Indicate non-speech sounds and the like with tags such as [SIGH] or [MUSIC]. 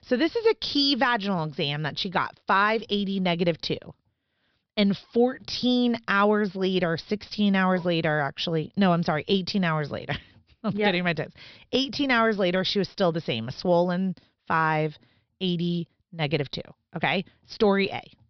So, this is a key vaginal exam that she got 580, negative two and 14 hours later 16 hours later actually no i'm sorry 18 hours later [LAUGHS] i'm yep. getting my test 18 hours later she was still the same a swollen 580 2 okay story a